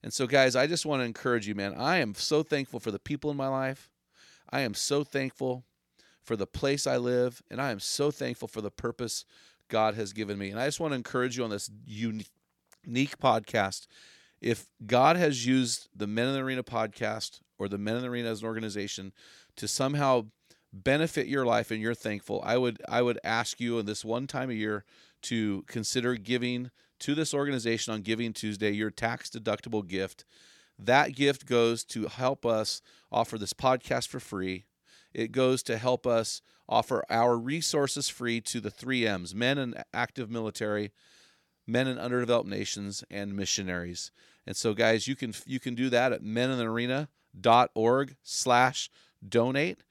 And so, guys, I just want to encourage you, man. I am so thankful for the people in my life. I am so thankful for the place I live, and I am so thankful for the purpose God has given me. And I just want to encourage you on this unique, unique podcast. If God has used the Men in the Arena podcast or the Men in the Arena as an organization to somehow benefit your life and you're thankful, I would I would ask you in this one time of year to consider giving to this organization on Giving Tuesday your tax-deductible gift. That gift goes to help us offer this podcast for free. It goes to help us offer our resources free to the three M's, men and active military men in underdeveloped nations and missionaries and so guys you can you can do that at meninarena.org slash donate